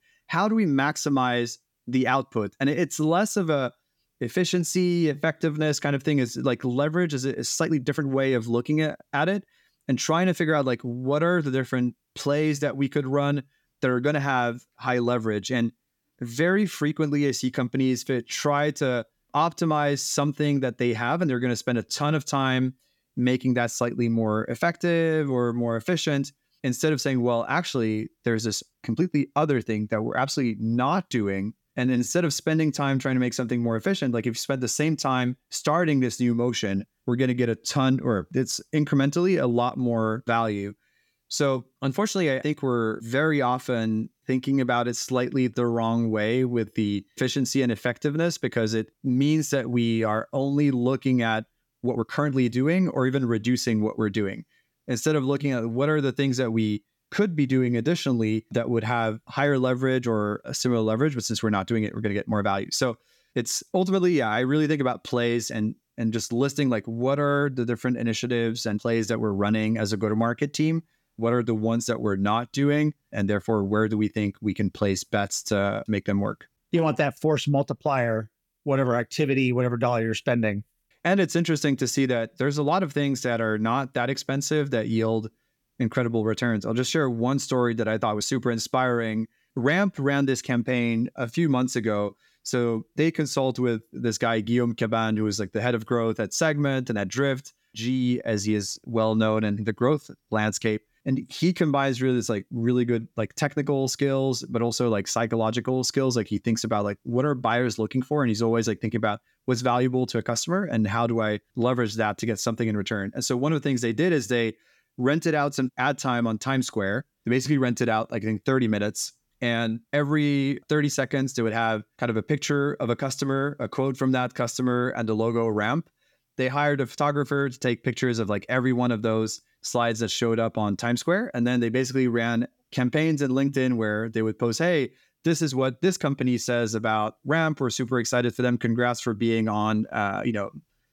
how do we maximize the output? And it's less of a efficiency, effectiveness kind of thing is like leverage is a slightly different way of looking at it and trying to figure out like what are the different plays that we could run that are going to have high leverage and very frequently, I see companies that try to optimize something that they have and they're going to spend a ton of time making that slightly more effective or more efficient instead of saying, Well, actually, there's this completely other thing that we're absolutely not doing. And instead of spending time trying to make something more efficient, like if you spend the same time starting this new motion, we're going to get a ton or it's incrementally a lot more value. So, unfortunately, I think we're very often thinking about it slightly the wrong way with the efficiency and effectiveness because it means that we are only looking at what we're currently doing or even reducing what we're doing. Instead of looking at what are the things that we could be doing additionally that would have higher leverage or a similar leverage, but since we're not doing it, we're going to get more value. So it's ultimately, yeah, I really think about plays and and just listing like what are the different initiatives and plays that we're running as a go to market team. What are the ones that we're not doing? And therefore, where do we think we can place bets to make them work? You want that force multiplier, whatever activity, whatever dollar you're spending. And it's interesting to see that there's a lot of things that are not that expensive that yield incredible returns. I'll just share one story that I thought was super inspiring. Ramp ran this campaign a few months ago. So they consult with this guy, Guillaume Caban, who is like the head of growth at segment and at drift. G, as he is well known in the growth landscape. And he combines really this, like really good like technical skills, but also like psychological skills. Like he thinks about like what are buyers looking for, and he's always like thinking about what's valuable to a customer and how do I leverage that to get something in return. And so one of the things they did is they rented out some ad time on Times Square. They basically rented out like I think thirty minutes, and every thirty seconds they would have kind of a picture of a customer, a quote from that customer, and a logo Ramp they hired a photographer to take pictures of like every one of those slides that showed up on Times Square and then they basically ran campaigns in LinkedIn where they would post hey this is what this company says about ramp we're super excited for them congrats for being on uh you know uh,